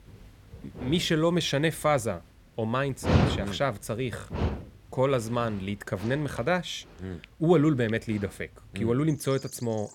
מי שלא משנה פאזה או מיינדסט שעכשיו mm. צריך כל הזמן להתכוונן מחדש, mm. הוא עלול באמת להידפק. Mm. כי הוא עלול למצוא את עצמו